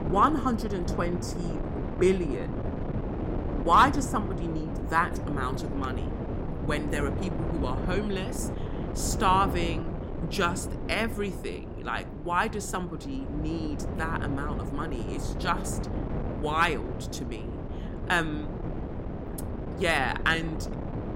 120 billion why does somebody need that amount of money when there are people who are homeless starving just everything like why does somebody need that amount of money it's just wild to me um yeah and